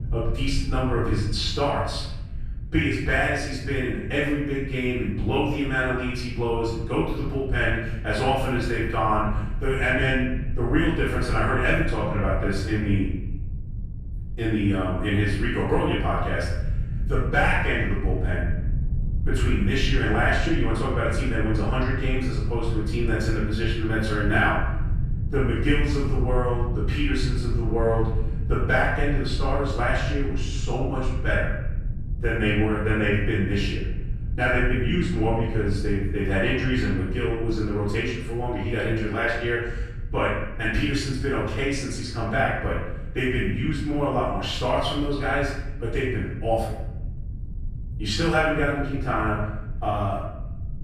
a decent number of his starts be as bad as he's been in every big game and blow the amount of leads he blows and go to the bullpen as often as they've gone. The, and then the real difference and I heard Evan talking about this in the in, the, um, in his Rico Bronya podcast, the back end of the bullpen between this year and last year, you want to talk about a team that wins 100 games as opposed to a team that's in the position the Mets are in now, the McGills of the world, the Petersons of the world, the back end of the starters last year were so much better. Than they were, than they've been this year. Now they've been used more because they've they've had injuries, and McGill was in the rotation for longer. He got injured last year, but and Peterson's been okay since he's come back. But they've been used more, a lot more starts from those guys. But they've been awful. You still haven't gotten Quintana, uh,